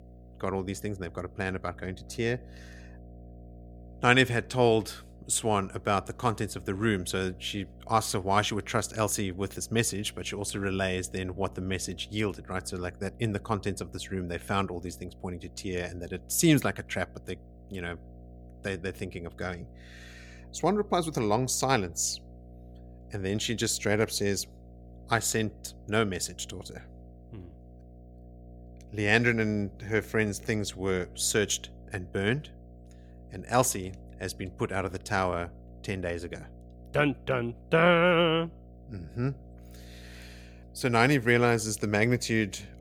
got all these things and they've got a plan about going to Tier. Nynaev had told Swan about the contents of the room. So she asks her why she would trust Elsie with this message, but she also relays then what the message yielded, right? So like that in the contents of this room they found all these things pointing to tear and that it seems like a trap, but they you know, they they're thinking of going. Swan replies with a long silence, and then she just straight up says, I sent no message, daughter. Mm-hmm. Leandrin and her friends things were searched and burned, and Elsie has been put out of the tower 10 days ago. Dun dun dun. Mm-hmm. So Nineveh realizes the magnitude